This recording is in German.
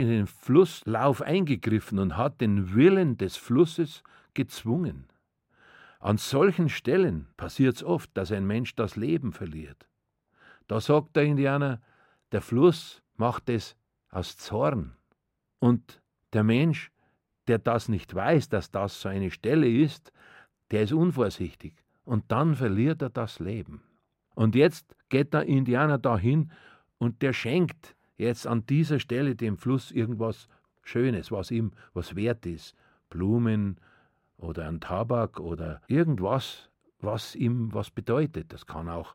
den Flusslauf eingegriffen und hat den Willen des Flusses gezwungen. An solchen Stellen passiert es oft, dass ein Mensch das Leben verliert. Da sagt der Indianer, der Fluss macht es aus Zorn. Und der Mensch, der das nicht weiß, dass das so eine Stelle ist, der ist unvorsichtig. Und dann verliert er das Leben. Und jetzt geht der Indianer dahin und der schenkt jetzt an dieser Stelle dem Fluss irgendwas schönes, was ihm was wert ist, Blumen oder ein Tabak oder irgendwas, was ihm was bedeutet. Das kann auch